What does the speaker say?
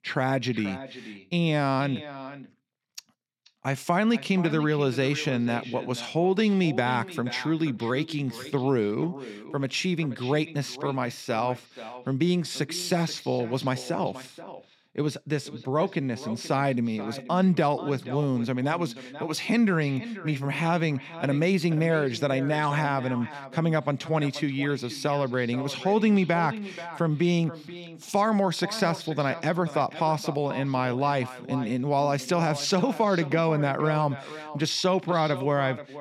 tragedy. And I finally came to the realization that what was holding me back from truly breaking through, from achieving greatness for myself, from being successful was myself. It was this brokenness inside of me. It was undealt with wounds. I mean, that was what was hindering me from having an amazing marriage that I now have and I'm coming up on 22 years of celebrating. It was holding me back from being far more successful than I ever thought possible in my life. And, and while I still have so far to go in that realm, I'm just so proud of where I've